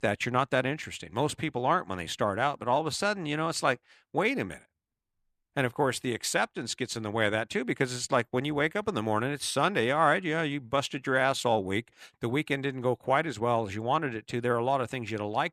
that. You're not that interesting. Most people aren't when they start out, but all of a sudden, you know, it's like, wait a minute. And of course the acceptance gets in the way of that too, because it's like when you wake up in the morning, it's Sunday. All right. Yeah. You busted your ass all week. The weekend didn't go quite as well as you wanted it to. There are a lot of things you'd have